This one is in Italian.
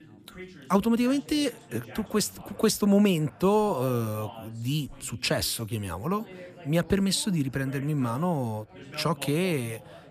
Automaticamente eh, tu quest, Questo momento eh, Di successo Chiamiamolo Mi ha permesso di riprendermi in mano Ciò che